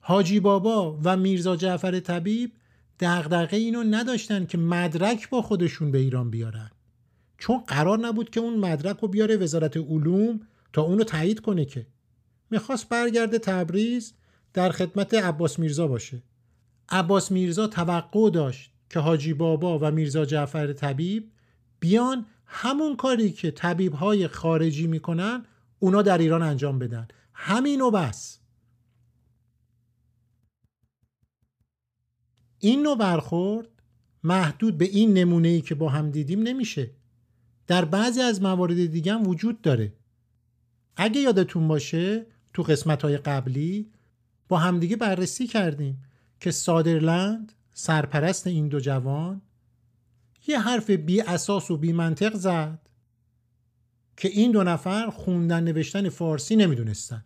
حاجی بابا و میرزا جعفر طبیب دقدقه اینو نداشتن که مدرک با خودشون به ایران بیارن چون قرار نبود که اون مدرک رو بیاره وزارت علوم تا اونو تایید کنه که میخواست برگرده تبریز در خدمت عباس میرزا باشه عباس میرزا توقع داشت که حاجی بابا و میرزا جعفر طبیب بیان همون کاری که طبیب های خارجی میکنن اونا در ایران انجام بدن همین و بس این نوع برخورد محدود به این نمونه ای که با هم دیدیم نمیشه در بعضی از موارد دیگه وجود داره اگه یادتون باشه تو قسمت های قبلی با همدیگه بررسی کردیم که سادرلند سرپرست این دو جوان یه حرف بی اساس و بی منطق زد که این دو نفر خوندن نوشتن فارسی نمی